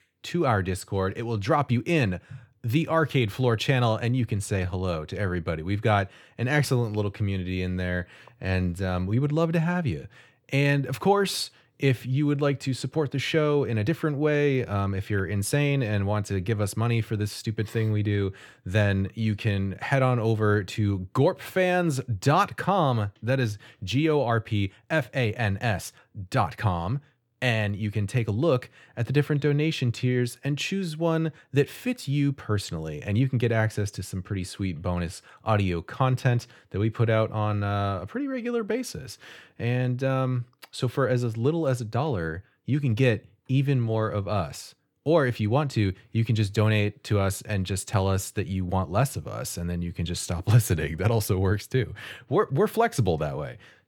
to our Discord it will drop you in the arcade floor channel and you can say hello to everybody we've got an excellent little community in there and um, we would love to have you and of course, if you would like to support the show in a different way, um, if you're insane and want to give us money for this stupid thing we do, then you can head on over to gorpfans.com. That is g o r p f a n s dot com. And you can take a look at the different donation tiers and choose one that fits you personally. And you can get access to some pretty sweet bonus audio content that we put out on a pretty regular basis. And, um, so for as, as little as a dollar, you can get even more of us, or if you want to, you can just donate to us and just tell us that you want less of us. And then you can just stop listening. That also works too. We're, we're flexible that way,